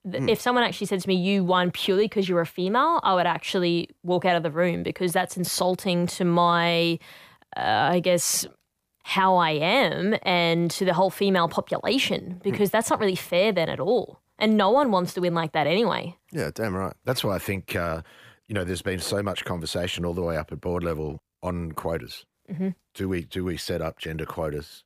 If mm. someone actually said to me "You won purely because you're a female, I would actually walk out of the room because that's insulting to my uh, I guess how I am and to the whole female population because mm. that's not really fair then at all. And no one wants to win like that anyway. Yeah, damn right That's why I think uh, you know there's been so much conversation all the way up at board level on quotas mm-hmm. do we do we set up gender quotas?